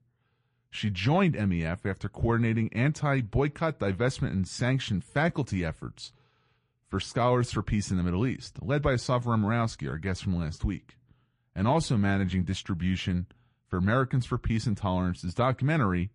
She joined MEF after coordinating anti boycott, divestment, and sanctioned faculty efforts for Scholars for Peace in the Middle East, led by Asaf Ramorowski, our guest from last week, and also managing distribution for Americans for Peace and Tolerance's documentary,